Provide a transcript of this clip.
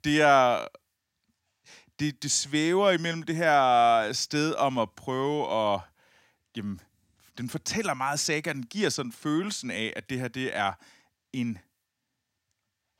det er det, det svæver imellem det her sted om at prøve og at, den fortæller meget at den giver sådan følelsen af at det her det er en